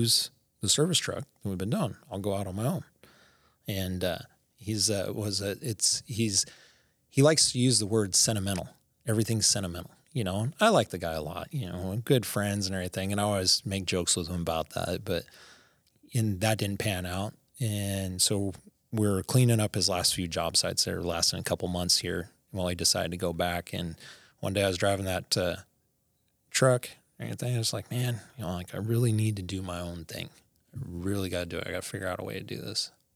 the service truck. And we've been done. I'll go out on my own. And, uh, he's uh, was a, it's, he's he likes to use the word sentimental. Everything's sentimental, you know. I like the guy a lot, you know. Good friends and everything. And I always make jokes with him about that, but and that didn't pan out. And so we we're cleaning up his last few job sites that were lasting a couple months here. while he decided to go back, and one day I was driving that uh, truck or anything, and anything. I was like, man, you know, like I really need to do my own thing. I Really got to do it. I got to figure out a way to do this.